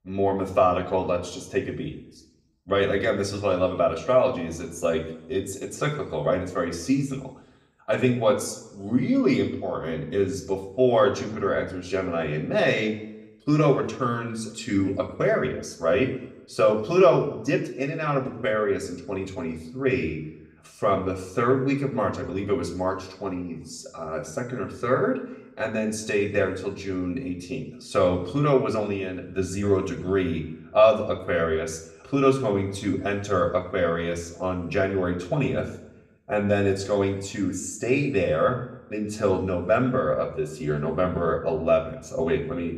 more methodical. Let's just take a beat. Right again. This is what I love about astrology: is it's like it's it's cyclical, right? It's very seasonal. I think what's really important is before Jupiter enters Gemini in May, Pluto returns to Aquarius, right? So Pluto dipped in and out of Aquarius in 2023 from the third week of March, I believe it was March 22nd or 3rd, and then stayed there until June 18th. So Pluto was only in the zero degree. Of Aquarius, Pluto's going to enter Aquarius on January twentieth, and then it's going to stay there until November of this year, November eleventh. Oh wait, let me.